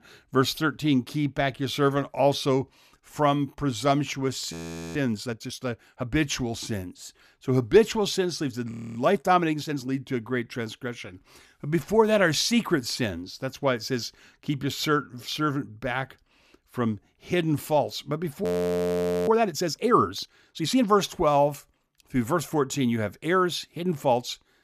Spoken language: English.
verse 13, keep back your servant also from presumptuous sins. That's just the uh, habitual sins. So habitual sins, lead to life-dominating sins lead to a great transgression. But before that are secret sins. That's why it says keep your ser- servant back from hidden faults. But before that, it says errors. So you see in verse 12 through verse 14, you have errors, hidden faults,